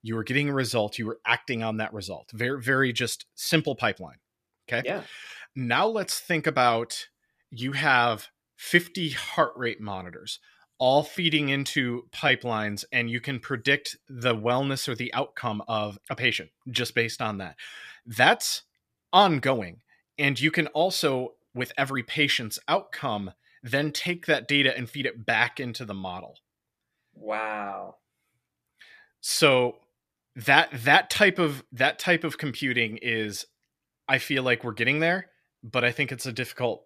you were getting a result, you were acting on that result. Very, very just simple pipeline. Okay. Yeah. Now let's think about you have 50 heart rate monitors all feeding into pipelines, and you can predict the wellness or the outcome of a patient just based on that. That's ongoing. And you can also, with every patient's outcome, then take that data and feed it back into the model. Wow! So that that type of that type of computing is, I feel like we're getting there, but I think it's a difficult